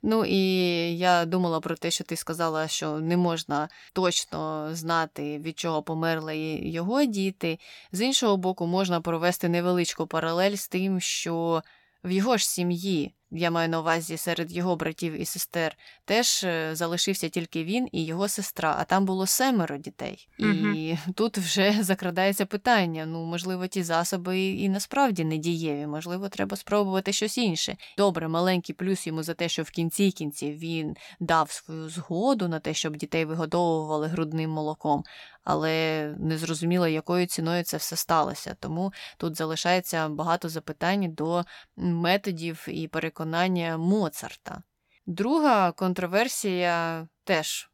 Ну і я думала про те, що ти сказала, що не можна точно знати, від чого померли його діти. З іншого боку, можна провести невеличку паралель з тим, що в його ж сім'ї. Я маю на увазі серед його братів і сестер теж залишився тільки він і його сестра, а там було семеро дітей, ага. і тут вже закрадається питання: ну можливо, ті засоби і насправді не дієві, можливо, треба спробувати щось інше. Добре, маленький плюс йому за те, що в кінці кінці він дав свою згоду на те, щоб дітей вигодовували грудним молоком. Але не зрозуміло, якою ціною це все сталося, тому тут залишається багато запитань до методів і переконання Моцарта. Друга контроверсія теж